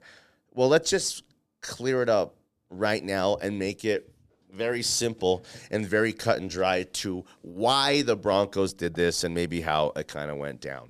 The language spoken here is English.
well, let's just clear it up right now and make it. Very simple and very cut and dry to why the Broncos did this and maybe how it kind of went